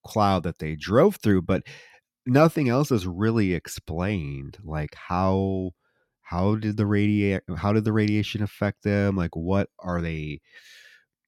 cloud that they drove through, but nothing else is really explained, like, how. How did the radia- How did the radiation affect them? Like, what are they?